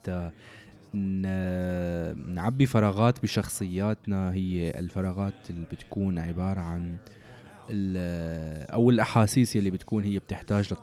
نعبي فراغات بشخصياتنا هي الفراغات اللي بتكون عباره عن او الاحاسيس اللي بتكون هي بتحتاج